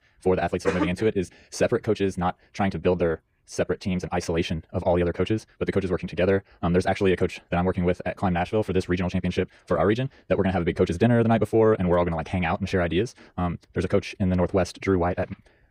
for the athletes that are moving into it is separate coaches not trying to build their Separate teams and isolation of all the other coaches, but the coaches working together. Um, there's actually a coach that I'm working with at Climb Nashville for this regional championship for our region that we're going to have a big coach's dinner the night before and we're all going to like hang out and share ideas. Um, there's a coach in the Northwest, Drew White, at